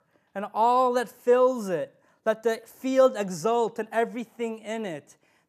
and all that fills it. Let the field exult, and everything in it.